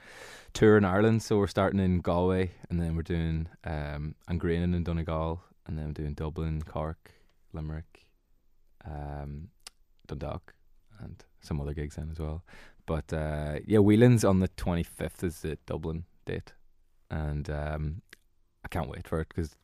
tour in Ireland. So we're starting in Galway and then we're doing Angraean um, and in Donegal and then we're doing Dublin, Cork, Limerick, um, Dundalk and some other gigs in as well. But uh, yeah, Whelan's on the 25th is the Dublin date and um, I can't wait for it